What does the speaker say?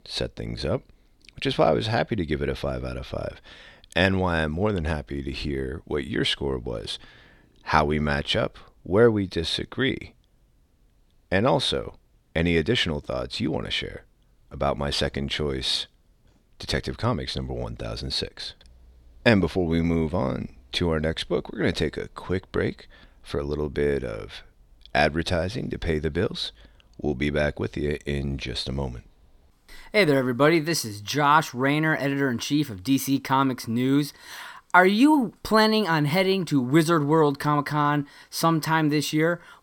set things up, which is why I was happy to give it a 5 out of 5. And why I'm more than happy to hear what your score was, how we match up, where we disagree, and also any additional thoughts you want to share about my second choice, Detective Comics number 1006. And before we move on to our next book, we're going to take a quick break for a little bit of advertising to pay the bills. We'll be back with you in just a moment. Hey there, everybody! This is Josh Rayner, editor in chief of DC Comics News. Are you planning on heading to Wizard World Comic Con sometime this year?